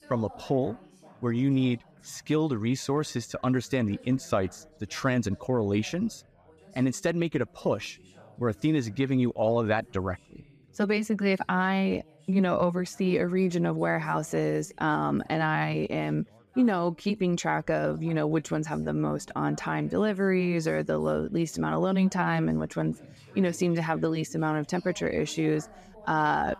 from a pull where you need skilled resources to understand the insights the trends and correlations and instead make it a push where athena is giving you all of that directly so basically if i you know oversee a region of warehouses um and i am you know, keeping track of, you know, which ones have the most on-time deliveries or the lo- least amount of loading time and which ones, you know, seem to have the least amount of temperature issues. Uh,